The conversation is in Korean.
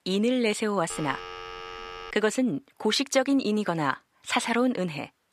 인을 내세워 왔으나, 그것은 고식적인 인이거나 사사로운 은혜